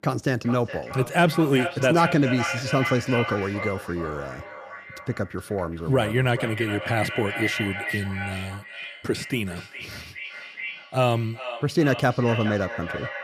Constantinople. It's absolutely, it's that's, not going to be someplace local where you go for your uh, to pick up your forms or right. Whatever. You're not going to get your passport issued in uh, Pristina. um. Pristina, capital of a made up country.